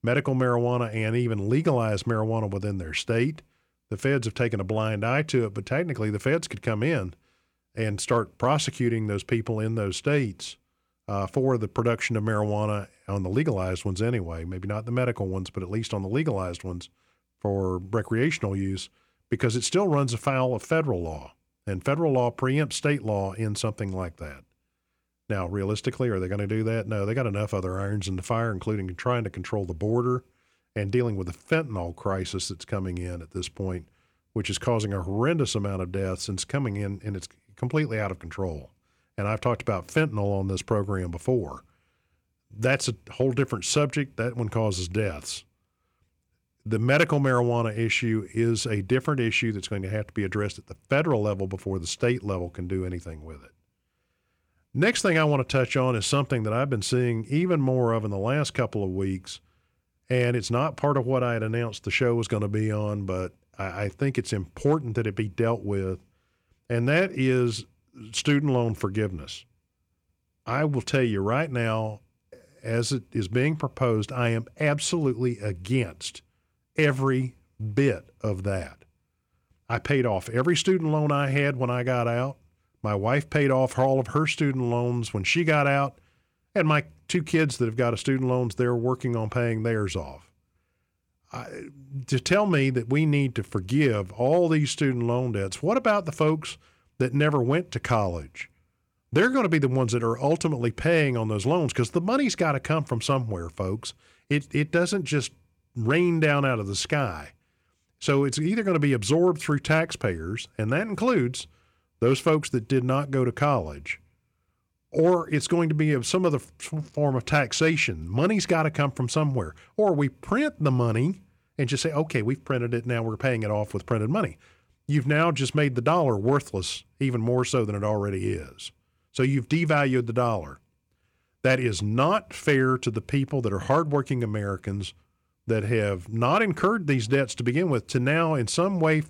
Medical marijuana and even legalized marijuana within their state. The feds have taken a blind eye to it, but technically the feds could come in and start prosecuting those people in those states uh, for the production of marijuana on the legalized ones anyway, maybe not the medical ones, but at least on the legalized ones for recreational use because it still runs afoul of federal law. And federal law preempts state law in something like that. Now, realistically, are they going to do that? No, they got enough other irons in the fire, including trying to control the border and dealing with the fentanyl crisis that's coming in at this point, which is causing a horrendous amount of deaths since coming in and it's completely out of control. And I've talked about fentanyl on this program before. That's a whole different subject. That one causes deaths. The medical marijuana issue is a different issue that's going to have to be addressed at the federal level before the state level can do anything with it. Next thing I want to touch on is something that I've been seeing even more of in the last couple of weeks. And it's not part of what I had announced the show was going to be on, but I think it's important that it be dealt with. And that is student loan forgiveness. I will tell you right now, as it is being proposed, I am absolutely against every bit of that. I paid off every student loan I had when I got out my wife paid off all of her student loans when she got out and my two kids that have got a student loans they're working on paying theirs off. I, to tell me that we need to forgive all these student loan debts, what about the folks that never went to college? they're going to be the ones that are ultimately paying on those loans because the money's got to come from somewhere, folks. it, it doesn't just rain down out of the sky. so it's either going to be absorbed through taxpayers, and that includes. Those folks that did not go to college, or it's going to be some other form of taxation. Money's got to come from somewhere. Or we print the money and just say, okay, we've printed it, now we're paying it off with printed money. You've now just made the dollar worthless even more so than it already is. So you've devalued the dollar. That is not fair to the people that are hardworking Americans that have not incurred these debts to begin with to now, in some way,